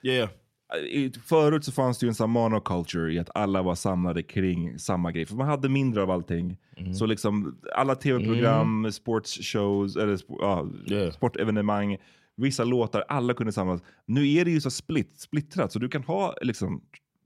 Yeah. It, förut så fanns det ju en sån monoculture i att alla var samlade kring samma grej. För man hade mindre av allting. Mm. Så so, liksom alla tv-program, mm. sportshows, eller uh, yeah. sportevenemang. Vissa låtar, alla kunde samlas. Nu är det ju så split, splittrat. Så so, du kan ha liksom,